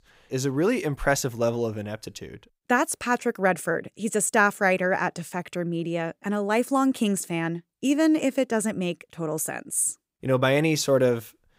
is a really impressive level of ineptitude. That's Patrick Redford. He's a staff writer at Defector Media and a lifelong Kings fan, even if it doesn't make total sense. You know, by any sort of